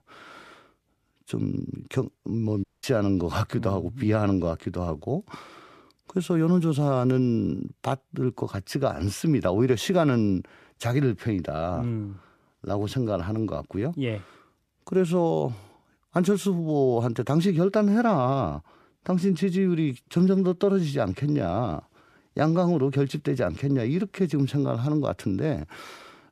예. 좀뭐 멸시하는 것 같기도 하고 음. 비하하는 것 같기도 하고 그래서 여론조사는 받을 것 같지가 않습니다. 오히려 시간은 자기들 편이다라고 음. 생각하는 것 같고요. 예. 그래서. 안철수 후보한테 당신 결단해라. 당신 지지율이 점점 더 떨어지지 않겠냐. 양강으로 결집되지 않겠냐. 이렇게 지금 생각을 하는 것 같은데,